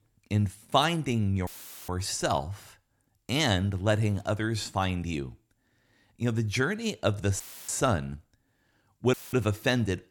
in finding yourself and letting others find you. You know, the journey of the son would have offended